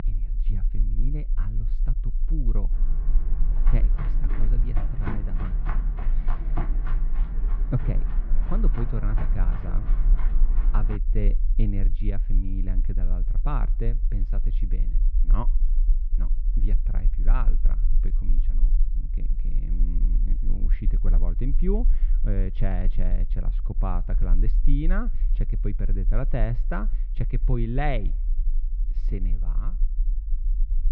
Energia femminile allo stato puro. Ok, questa cosa vi attrae da matti. Ok. Quando poi tornate a casa avete energia femminile anche dall'altra parte. Pensateci bene: no, no, vi attrae più l'altra e poi cominciano. Okay, okay, mh, uscite quella volta in più. Eh, c'è, c'è, c'è la scopata clandestina. C'è che poi perdete la testa, c'è che poi lei se ne va.